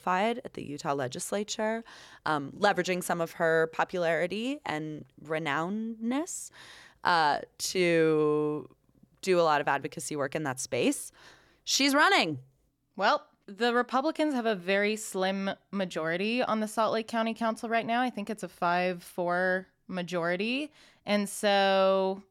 at the utah legislature um, leveraging some of her popularity and renownness uh, to do a lot of advocacy work in that space she's running well the Republicans have a very slim majority on the Salt Lake County Council right now. I think it's a five-four majority, and so